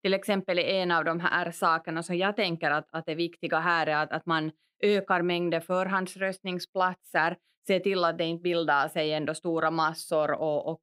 Till exempel i en av de här sakerna som jag tänker att, att det viktiga här är att, att man ökar mängden förhandsröstningsplatser. Se till att det inte bildar sig ändå stora massor och, och